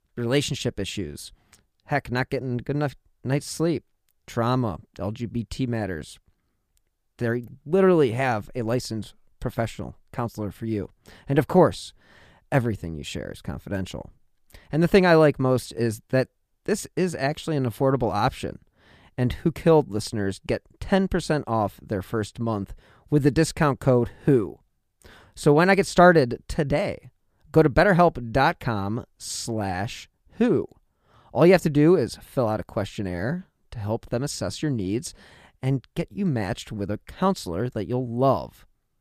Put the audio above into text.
relationship issues, heck not getting good enough nights sleep, trauma, lgbt matters. They literally have a licensed professional counselor for you. And of course, everything you share is confidential. And the thing I like most is that this is actually an affordable option. And who killed listeners get 10% off their first month with the discount code who. So when I get started today, Go to betterhelp.com who. All you have to do is fill out a questionnaire to help them assess your needs and get you matched with a counselor that you'll love.